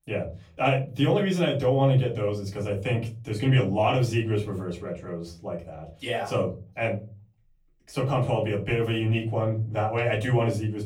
yeah i the only reason i don't want to get those is because i think there's going to be a lot of zegris reverse retros like that yeah so and so compton will be a bit of a unique one that way. I do want a Zegras